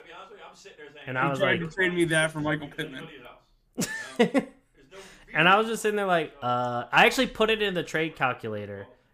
and i he was tried to like, to trade me that for michael pittman and I was just sitting there, like uh, I actually put it in the trade calculator,